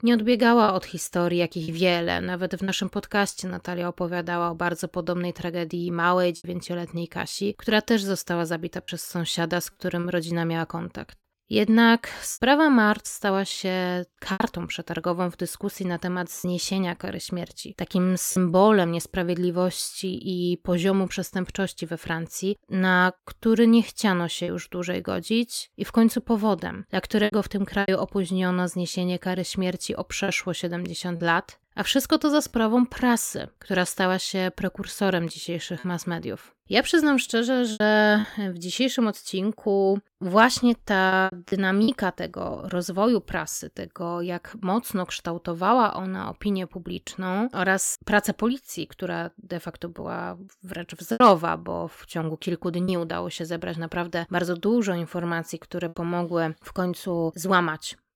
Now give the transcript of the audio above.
nie odbiegała od historii, jakich wiele, nawet w naszym podcaście Natalia opowiadała o bardzo podobnej tragedii małej dziewięcioletniej Kasi, która też została zabita przez sąsiada, z którym rodzina miała kontakt. Jednak sprawa mart stała się kartą przetargową w dyskusji na temat zniesienia kary śmierci, takim symbolem niesprawiedliwości i poziomu przestępczości we Francji, na który nie chciano się już dłużej godzić, i w końcu powodem, dla którego w tym kraju opóźniono zniesienie kary śmierci o przeszło 70 lat. A wszystko to za sprawą prasy, która stała się prekursorem dzisiejszych mass mediów. Ja przyznam szczerze, że w dzisiejszym odcinku właśnie ta dynamika tego rozwoju prasy, tego jak mocno kształtowała ona opinię publiczną oraz praca policji, która de facto była wręcz wzorowa, bo w ciągu kilku dni udało się zebrać naprawdę bardzo dużo informacji, które pomogły w końcu złamać.